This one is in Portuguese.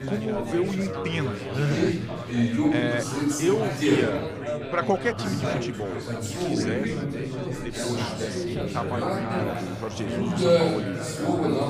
como eu entendo. é, eu via, para qualquer time de futebol que quisesse, depois desse tapa na cara do Jorge Jesus, do Sampaoli, é,